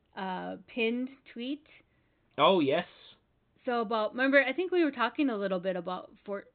pinned tweet, oh yes, so about remember, I think we were talking a little bit about for